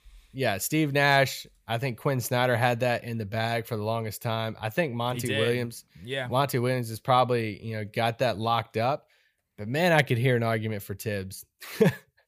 yeah, Steve Nash. I think Quinn Snyder had that in the bag for the longest time. I think Monty Williams. Yeah, Monty Williams has probably you know got that locked up. But man, I could hear an argument for Tibbs.